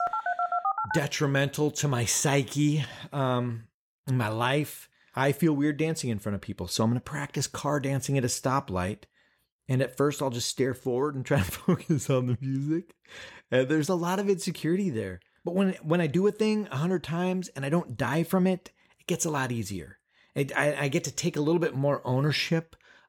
detrimental to my psyche um and my life. I feel weird dancing in front of people, so I'm gonna practice car dancing at a stoplight. And at first, I'll just stare forward and try to focus on the music. Uh, there's a lot of insecurity there, but when when I do a thing a hundred times and I don't die from it, it gets a lot easier. It, I, I get to take a little bit more ownership